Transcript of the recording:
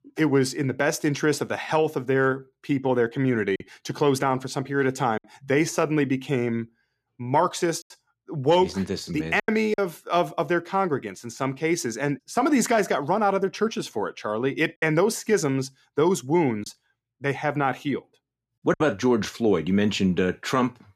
It was in the best interest of the health of their people, their community, to close down for some period of time. They suddenly became Marxists, woke, the enemy of, of of their congregants in some cases, and some of these guys got run out of their churches for it, Charlie. It and those schisms, those wounds, they have not healed. What about George Floyd? You mentioned uh, Trump,